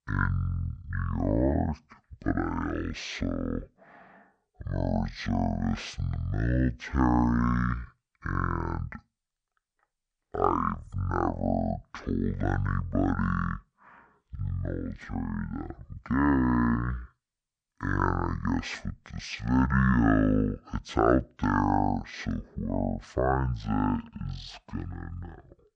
in New York, but I also am a reservist in the military and I've never told anybody in the military that I'm gay and I guess with this video it's out there so whoever finds it is going to know,